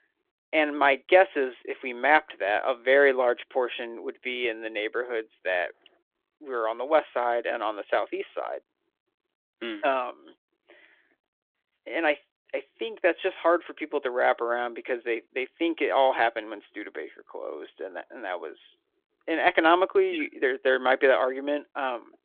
And my guess is if we mapped that, a very large portion would be in the neighborhoods that were on the west side and on the southeast side. Mm. Um and I th- I think that's just hard for people to wrap around because they they think it all happened when Studebaker closed and that and that was and economically, yeah. there there might be the argument. Um,